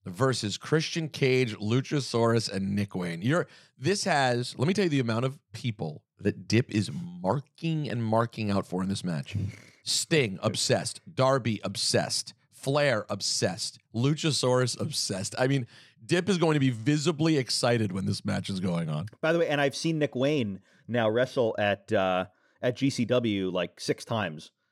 the versus Christian Cage, Luchasaurus, and Nick Wayne. You're, this has, let me tell you the amount of people that Dip is marking and marking out for in this match. Sting, obsessed. Darby, obsessed. Flair obsessed, Luchasaurus obsessed. I mean, Dip is going to be visibly excited when this match is going on. By the way, and I've seen Nick Wayne now wrestle at uh, at GCW like six times,